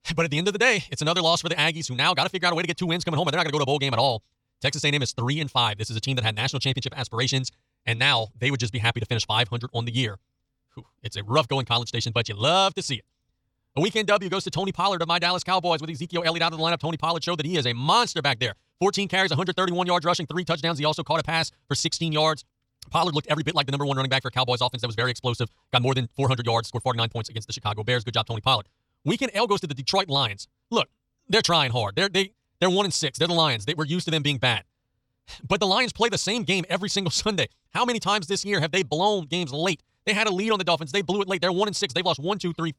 but at the end of the day, it's another loss for the Aggies, who now got to figure out a way to get two wins coming home. but They're not going to go to a bowl game at all. Texas A&M is three is 3 and 5 This is a team that had national championship aspirations, and now they would just be happy to finish 500 on the year. It's a rough going college station, but you love to see it. A weekend W goes to Tony Pollard of my Dallas Cowboys with Ezekiel Elliott out of the lineup. Tony Pollard showed that he is a monster back there 14 carries, 131 yards rushing, three touchdowns. He also caught a pass for 16 yards. Pollard looked every bit like the number one running back for a Cowboys offense that was very explosive. Got more than 400 yards, scored 49 points against the Chicago Bears. Good job, Tony Pollard. Weekend L goes to the Detroit Lions. Look, they're trying hard. They're they, they're one and six. They're the Lions. They, we're used to them being bad, but the Lions play the same game every single Sunday. How many times this year have they blown games late? They had a lead on the Dolphins. They blew it late. They're one and six. They've lost one, two, three,